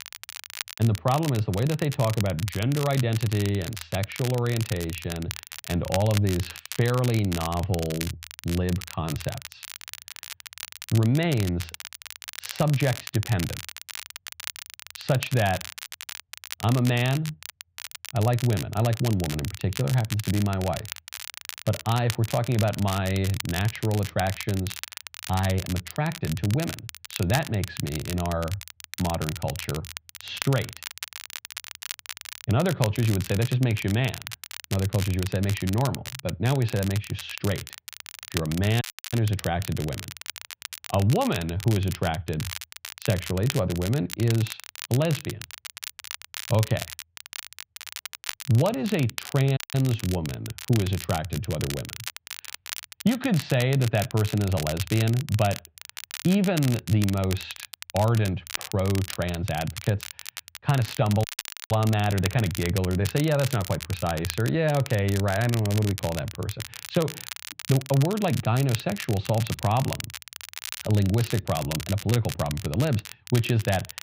and the problem is the way that they talk about gender identity and sexual orientation and all of these fairly novel lib concepts remains subject dependent such that i'm a man i like women i like one woman in particular happens to be my wife but i if we're talking about my natural attractions i am attracted to women so that makes me in our modern culture Straight. In other cultures, you would say that just makes you man. In other cultures, you would say it makes you normal. But now we say that makes you straight if you're a man who's attracted to women. A woman who is attracted sexually to other women is a lesbian. Okay. What is a trans woman who is attracted to other women? You could say that that person is a lesbian, but even the most ardent pro trans advocates. Kind of stumble on that, or they kind of giggle, or they say, Yeah, that's not quite precise, or Yeah, okay, you're right. I don't know. What do we call that person? So, the, a word like gynosexual solves a problem, a linguistic problem, and a political problem for the libs, which is that